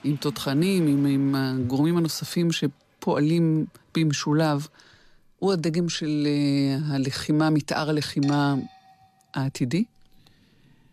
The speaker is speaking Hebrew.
עם תותחנים, עם, עם הגורמים הנוספים שפועלים במשולב, הוא הדגם של הלחימה, מתאר הלחימה העתידי?